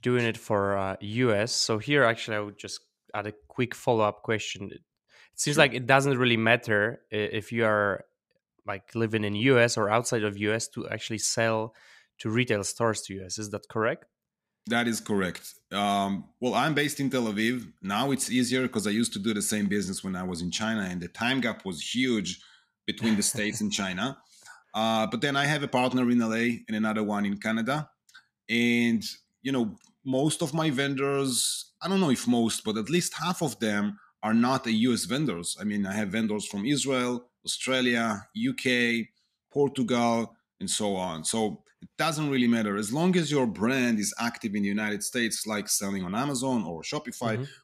doing it for uh, US. So here, actually, I would just add a quick follow up question. It seems sure. like it doesn't really matter if you are like living in us or outside of us to actually sell to retail stores to us is that correct that is correct um, well i'm based in tel aviv now it's easier because i used to do the same business when i was in china and the time gap was huge between the states and china uh, but then i have a partner in la and another one in canada and you know most of my vendors i don't know if most but at least half of them are not a us vendors i mean i have vendors from israel Australia, UK, Portugal, and so on. So it doesn't really matter. As long as your brand is active in the United States, like selling on Amazon or Shopify mm-hmm.